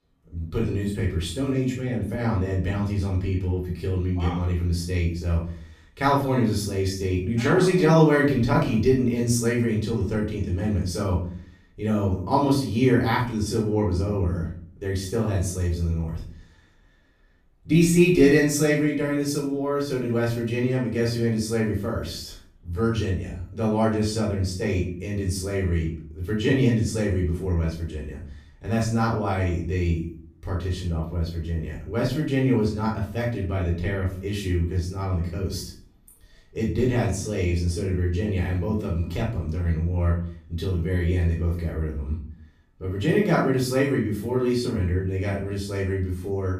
Put it in the newspaper. Stone Age man found. They had bounties on people. If you killed them, you wow. can get money from the state, so... California was a slave state. New oh. Jersey, Delaware, and Kentucky didn't end slavery until the 13th Amendment. So, you know, almost a year after the Civil War was over, they still had slaves in the North. D.C. did end slavery during the Civil War. So did West Virginia. But guess who ended slavery first? Virginia, the largest Southern state, ended slavery. Virginia ended slavery before West Virginia. And that's not why they partitioned off West Virginia. West Virginia was not affected by the tariff issue because it's not on the coast. It did have slaves and so did Virginia, and both of them kept them during the war until the very end. They both got rid of them. But Virginia got rid of slavery before Lee surrendered, and they got rid of slavery before